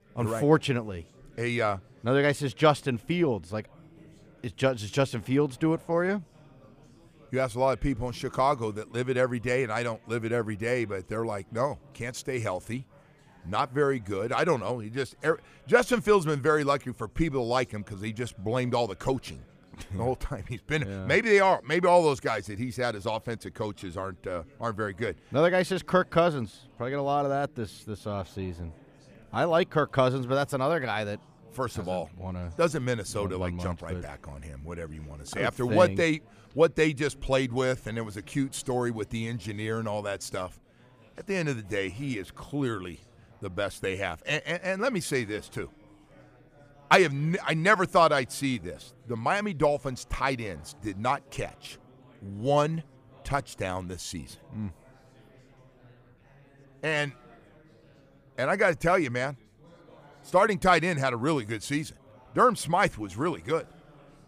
Unfortunately. Right. He, uh, another guy says justin fields like does is, is justin fields do it for you you ask a lot of people in chicago that live it every day and i don't live it every day but they're like no can't stay healthy not very good i don't know he just er, justin fields been very lucky for people to like him because he just blamed all the coaching the whole time he's been yeah. maybe they are maybe all those guys that he's had as offensive coaches aren't uh, aren't very good another guy says kirk cousins probably got a lot of that this this offseason i like kirk cousins but that's another guy that First of doesn't all, wanna, doesn't Minnesota wanna, wanna, like jump munch, right please. back on him whatever you want to say I after think. what they what they just played with and it was a cute story with the engineer and all that stuff. At the end of the day, he is clearly the best they have. And and, and let me say this too. I have n- I never thought I'd see this. The Miami Dolphins tight ends did not catch one touchdown this season. Mm. And and I got to tell you, man, Starting tight end had a really good season. Derm Smythe was really good.